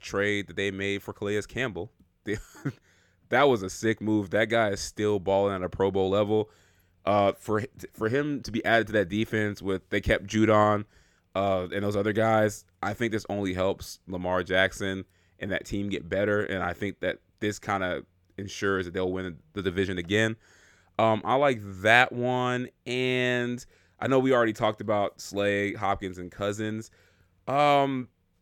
trade that they made for Calais Campbell. They, that was a sick move. That guy is still balling at a pro bowl level. Uh for for him to be added to that defense with they kept Judon uh and those other guys. I think this only helps Lamar Jackson and that team get better and I think that this kind of ensures that they'll win the division again. Um I like that one and I know we already talked about Slay Hopkins and Cousins. Um,